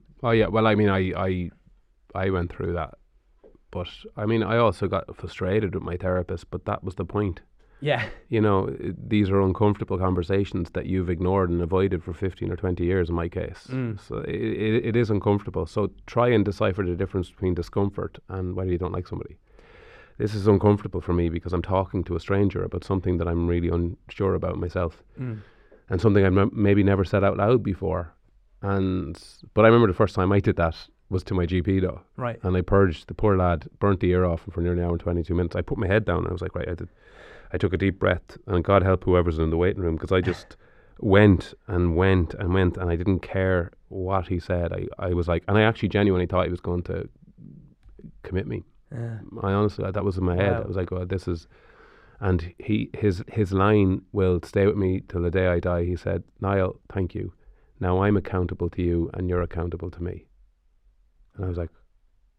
Oh, yeah. Well, I mean, I, I, I went through that. But I mean, I also got frustrated with my therapist, but that was the point. Yeah, you know these are uncomfortable conversations that you've ignored and avoided for fifteen or twenty years. In my case, mm. so it, it, it is uncomfortable. So try and decipher the difference between discomfort and whether you don't like somebody. This is uncomfortable for me because I'm talking to a stranger about something that I'm really unsure about myself, mm. and something I m- maybe never said out loud before. And but I remember the first time I did that was to my GP though. Right, and I purged the poor lad, burnt the ear off for nearly an hour and twenty two minutes. I put my head down and I was like, right, I did i took a deep breath and god help whoever's in the waiting room because i just went and went and went and i didn't care what he said I, I was like and i actually genuinely thought he was going to commit me yeah. i honestly that was in my head yeah. i was like god well, this is and he his his line will stay with me till the day i die he said niall thank you now i'm accountable to you and you're accountable to me and i was like